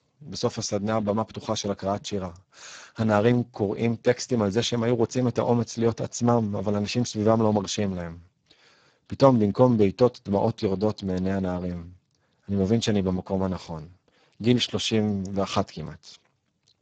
בסוף הסדנה במה פתוחה של הקראת שירה. הנערים קוראים טקסטים על זה שהם היו רוצים את האומץ להיות עצמם, אבל אנשים סביבם לא מרשים להם. פתאום במקום בעיטות דמעות ירדות מעי� אני מבין שאני במקום הנכון. גיל שלושים ואחת כמעט.